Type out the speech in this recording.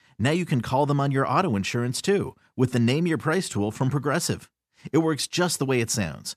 Now you can call them on your auto insurance too with the Name Your Price tool from Progressive. It works just the way it sounds.